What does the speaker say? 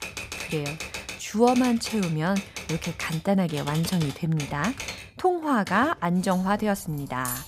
그래요. 주어만 채우면 이렇게 간단하게 완성이 됩니다. 통화가 안정화되었습니다.